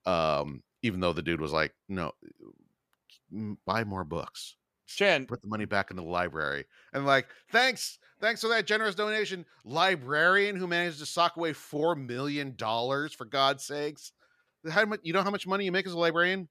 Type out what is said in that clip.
um, even though the dude was like, no, buy more books. Jen. Put the money back in the library and like thanks, thanks for that generous donation, librarian who managed to sock away four million dollars for God's sakes. How much you know how much money you make as a librarian?